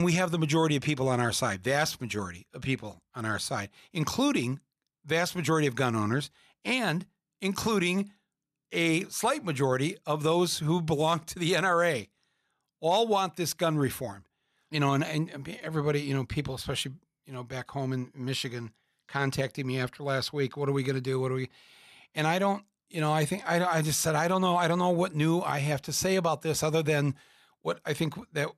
we have the majority of people on our side, vast majority of people on our side, including vast majority of gun owners, and including a slight majority of those who belong to the NRA, all want this gun reform. You know, and, and everybody, you know, people especially, you know back home in michigan contacting me after last week what are we going to do what are we and i don't you know i think I, I just said i don't know i don't know what new i have to say about this other than what i think that